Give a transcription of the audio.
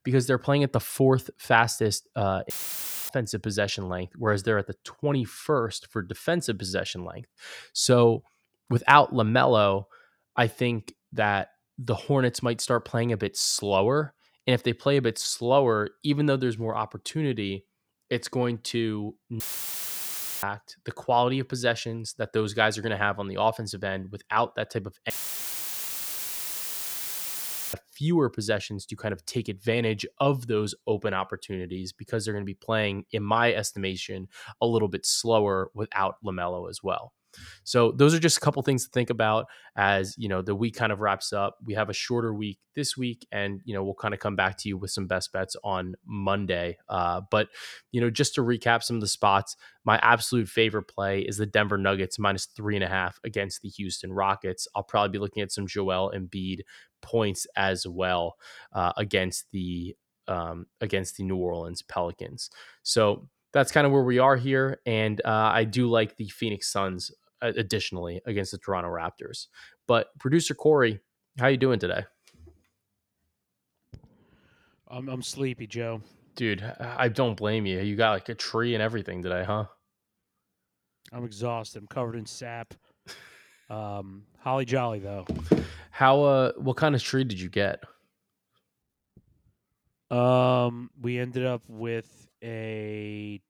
because they're playing at the fourth fastest uh, offensive possession length, whereas they're at the 21st for defensive possession length. So without LaMelo, I think that the Hornets might start playing a bit slower. And if they play a bit slower, even though there's more opportunity, it's going to impact the quality of possessions that those guys are going to have on the offensive end without that type of engine have fewer possessions to kind of take advantage of those open opportunities because they're going to be playing, in my estimation, a little bit slower without LaMelo as well. So those are just a couple things to think about as you know the week kind of wraps up. We have a shorter week this week, and you know we'll kind of come back to you with some best bets on Monday. Uh, but you know just to recap some of the spots, my absolute favorite play is the Denver Nuggets minus three and a half against the Houston Rockets. I'll probably be looking at some Joel Embiid points as well uh, against the um, against the New Orleans Pelicans. So that's kind of where we are here, and uh, I do like the Phoenix Suns additionally against the Toronto Raptors. But producer Corey, how are you doing today? I'm I'm sleepy, Joe. Dude, I don't blame you. You got like a tree and everything today, huh? I'm exhausted. I'm covered in sap. Um holly jolly though. How uh what kind of tree did you get? Um we ended up with a